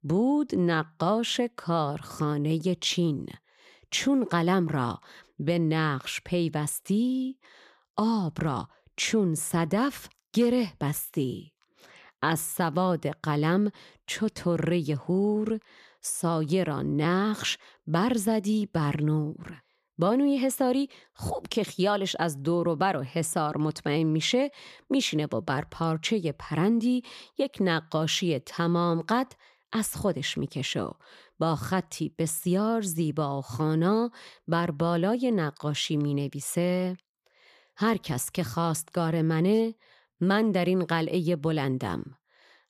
بود نقاش کارخانه چین. چون قلم را به نقش پیوستی، آب را چون صدف گره بستی. از سواد قلم چو هور سایه را نقش برزدی بر نور بانوی حساری خوب که خیالش از دور و بر و حسار مطمئن میشه میشینه و بر پارچه پرندی یک نقاشی تمام قد از خودش میکشه با خطی بسیار زیبا و خانا بر بالای نقاشی مینویسه هر کس که خواستگار منه من در این قلعه بلندم